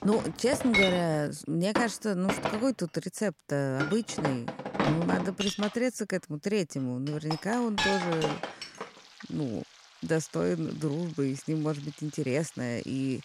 Ну, честно говоря, мне кажется, ну что какой тут рецепт обычный? Ну, надо присмотреться к этому третьему. Наверняка он тоже, ну достоин дружбы, и с ним может быть интересно. И